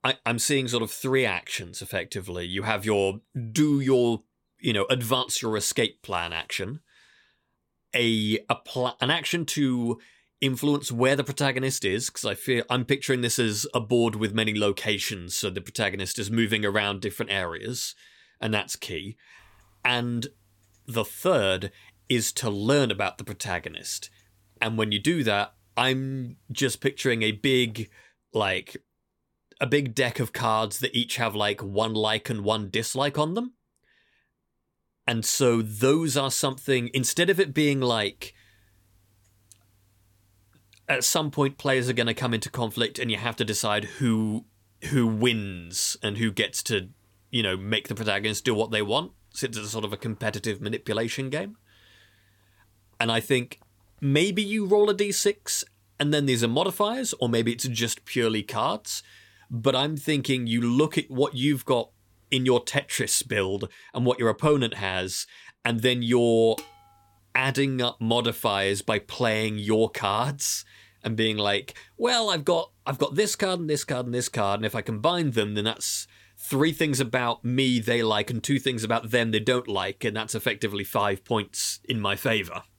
i'm seeing sort of three actions effectively you have your do your you know advance your escape plan action a, a pl- an action to influence where the protagonist is because i fear i'm picturing this as a board with many locations so the protagonist is moving around different areas and that's key and the third is to learn about the protagonist. And when you do that, I'm just picturing a big like a big deck of cards that each have like one like and one dislike on them. And so those are something, instead of it being like, at some point players are going to come into conflict and you have to decide who who wins and who gets to, you know make the protagonist do what they want, since so it's a sort of a competitive manipulation game. And I think maybe you roll a d6 and then these are modifiers, or maybe it's just purely cards. But I'm thinking you look at what you've got in your Tetris build and what your opponent has, and then you're adding up modifiers by playing your cards and being like, well, I've got, I've got this card and this card and this card, and if I combine them, then that's three things about me they like and two things about them they don't like, and that's effectively five points in my favor.